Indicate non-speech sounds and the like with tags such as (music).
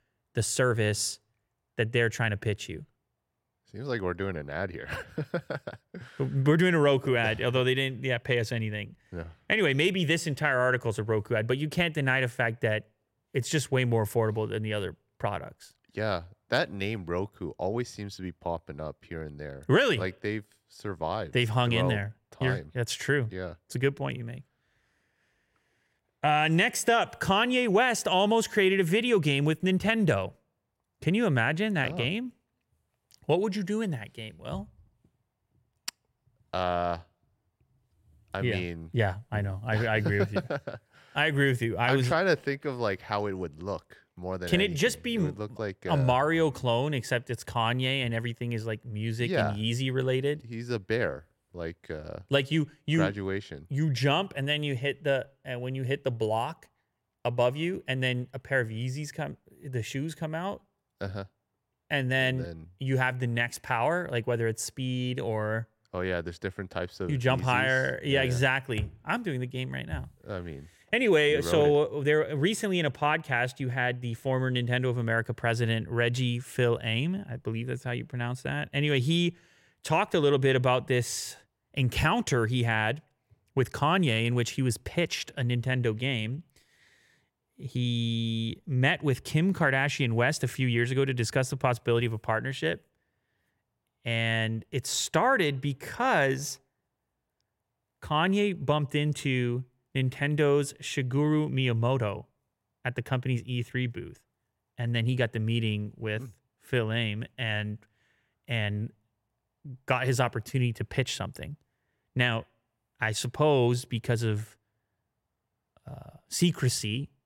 the service that they're trying to pitch you seems like we're doing an ad here (laughs) we're doing a roku ad although they didn't yeah pay us anything yeah no. anyway maybe this entire article is a roku ad but you can't deny the fact that it's just way more affordable than the other products yeah that name Roku always seems to be popping up here and there really like they've Survived. They've hung in there. Time. That's true. Yeah. It's a good point you make. Uh next up, Kanye West almost created a video game with Nintendo. Can you imagine that oh. game? What would you do in that game? Well uh I yeah. mean, yeah, I know. I, I agree with you. (laughs) I agree with you. I I'm was trying to think of like how it would look more than. Can anything. it just be it look m- like a, a Mario clone? Except it's Kanye and everything is like music yeah. and Yeezy related. He's a bear, like uh, like you. You graduation. You jump and then you hit the and when you hit the block above you and then a pair of Yeezys come. The shoes come out. Uh huh. And, and then you have the next power, like whether it's speed or oh yeah there's different types of you jump PCs. higher yeah, yeah exactly i'm doing the game right now i mean anyway so right. there recently in a podcast you had the former nintendo of america president reggie phil aim i believe that's how you pronounce that anyway he talked a little bit about this encounter he had with kanye in which he was pitched a nintendo game he met with kim kardashian west a few years ago to discuss the possibility of a partnership and it started because Kanye bumped into Nintendo's Shiguru Miyamoto at the company's E3 booth. And then he got the meeting with (laughs) Phil Aim and, and got his opportunity to pitch something. Now, I suppose because of uh, secrecy,